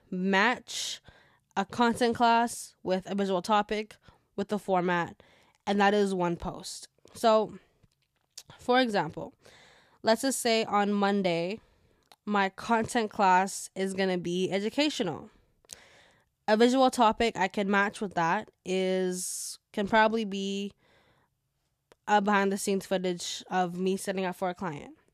match a content class with a visual topic with the format, and that is one post. so for example, let's just say on Monday. My content class is gonna be educational. A visual topic I can match with that is can probably be a behind-the-scenes footage of me setting up for a client,